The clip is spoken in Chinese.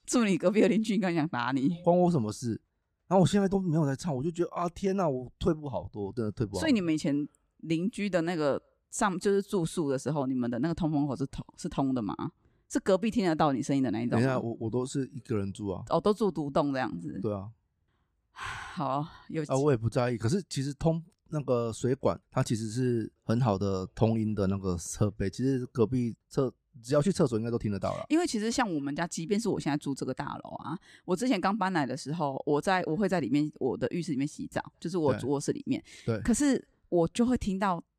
祝你隔壁的邻居刚想打你，关我什么事？然后我现在都没有在唱，我就觉得啊，天呐，我退步好多，真的退步。所以你们以前邻居的那个上就是住宿的时候，你们的那个通风口是通是通的吗？是隔壁听得到你声音的那一种？等一下，我我都是一个人住啊。哦，都住独栋这样子。对啊。好有啊，我也不在意。可是其实通那个水管，它其实是很好的通音的那个设备。其实隔壁这。只要去厕所应该都听得到了。因为其实像我们家，即便是我现在住这个大楼啊，我之前刚搬来的时候，我在我会在里面我的浴室里面洗澡，就是我主卧室里面對。对，可是我就会听到